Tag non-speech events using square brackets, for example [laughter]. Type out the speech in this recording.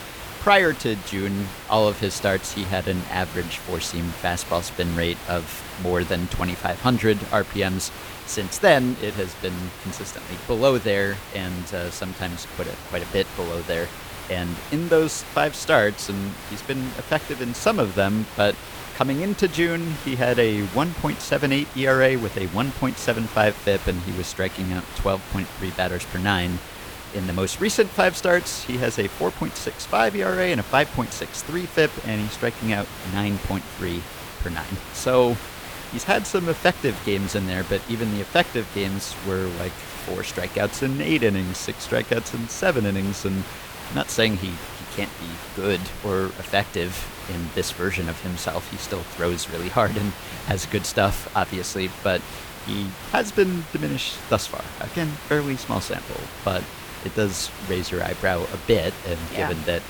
prior to June, all of his starts, he had an average four seam fastball spin rate of more than 2,500 RPMs. Since then, it has been consistently below there and uh, sometimes quite a, quite a bit below there. And in those five starts, and he's been effective in some of them, but coming into June, he had a 1.78 ERA with a 1.75 FIP, and he was striking out 12.3 batters per nine. In the most recent five starts, he has a 4.65 ERA and a 5.63 FIP, and he's striking out 9.3 per nine. So he's had some effective games in there, but even the effective games were like four strikeouts in eight innings, six strikeouts in seven innings, and not saying he he can't be good or effective in this version of himself he still throws really hard and has good [laughs] stuff obviously but he has been diminished thus far. Again, fairly small sample, but it does raise your eyebrow a bit. And yeah. given that